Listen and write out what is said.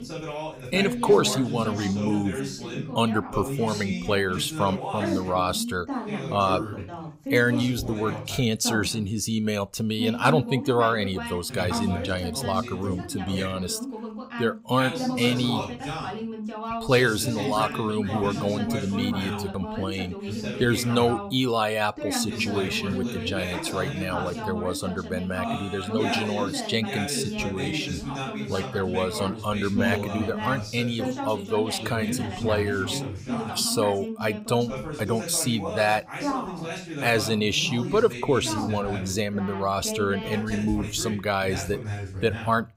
And of course, you want to remove underperforming players from from the roster. Uh, Aaron used the word "cancers" in his email to me, and I don't think there are any of those guys in the Giants' locker room. To be honest, there aren't any. Players in the locker room who are going to the media to complain. There's no Eli Apple situation with the Giants right now, like there was under Ben McAdoo. There's no Janoris Jenkins situation, like there was on under McAdoo. There aren't any of, of those kinds of players, so I don't I don't see that as an issue. But of course, you want to examine the roster and, and remove some guys that that aren't